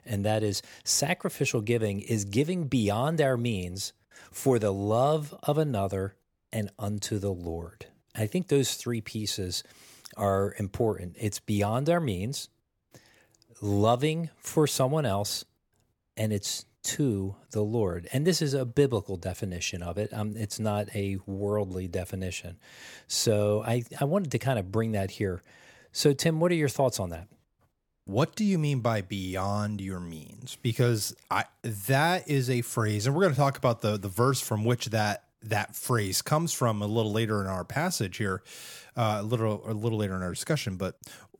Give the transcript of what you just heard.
And that is sacrificial giving is giving beyond our means for the love of another and unto the Lord. I think those three pieces are important it's beyond our means, loving for someone else, and it's to the Lord and this is a biblical definition of it. Um, it's not a worldly definition. so I, I wanted to kind of bring that here. So Tim, what are your thoughts on that? What do you mean by beyond your means? because I that is a phrase and we're going to talk about the, the verse from which that that phrase comes from a little later in our passage here uh, a little a little later in our discussion. but